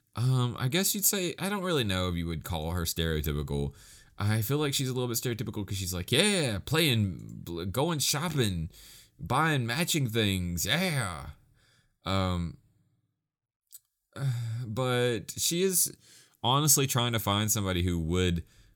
um, I guess you'd say I don't really know if you would call her stereotypical. I feel like she's a little bit stereotypical because she's like, yeah, playing, going shopping, buying matching things, yeah. Um, uh, but she is honestly trying to find somebody who would